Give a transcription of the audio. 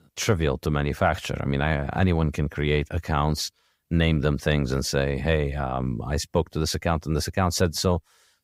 trivial to manufacture i mean I, anyone can create accounts name them things and say hey um, i spoke to this account and this account said so